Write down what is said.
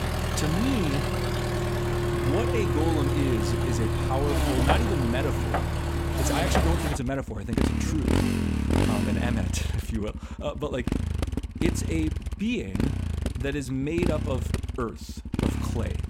To me, what a Golem is, is a powerful, not even metaphor. It's, I actually don't think it's a metaphor. I think it's a truth, um, an Emmet, if you will. Uh, but like, it's a being that is made up of earth, of clay.